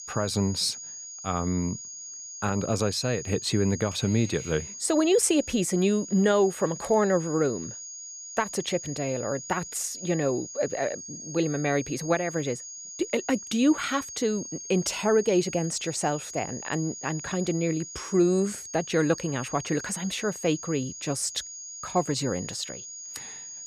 presence. Um, and as I say, it hits you in the gut immediately. So, when you see a piece and you know from a corner of a room, that's a Chippendale or that's, you know, a, a William and Mary piece whatever it is, do, like, do you have to interrogate against yourself then and, and kind of nearly prove that you're looking at what you look at? Because I'm sure fakery just covers your industry.